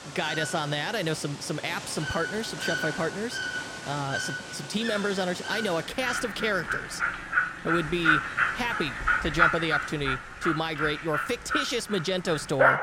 Guide us on that. I know some some apps, some partners, some Shopify partners, uh, some some team members on our. I know a cast of characters who would be happy to jump on the opportunity to migrate your fictitious Magento store